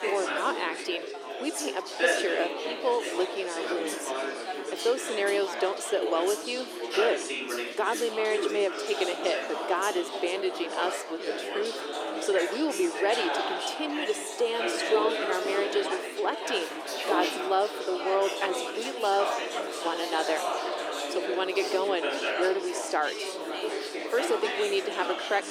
or not acting, we paint a picture of people licking our wounds. If those scenarios don't sit well with you, good. Godly marriage may have taken a hit, but God is bandaging us with the truth so that we will be ready to continue to stand strong in our marriages, reflecting. God's love for the world as we love one another. So, if we want to get going, where do we start? First, I think we need to have a correct